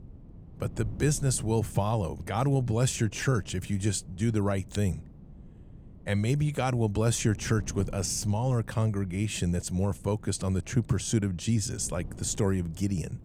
but the business will follow. God will bless your church if you just do the right thing. And maybe God will bless your church with a smaller congregation that's more focused on the true pursuit of Jesus like the story of Gideon.